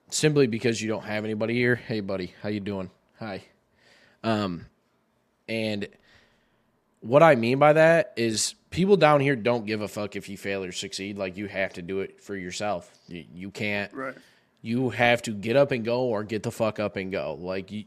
simply because you don't have anybody here hey buddy how you doing hi um and what i mean by that is people down here don't give a fuck if you fail or succeed like you have to do it for yourself you, you can't Right. you have to get up and go or get the fuck up and go like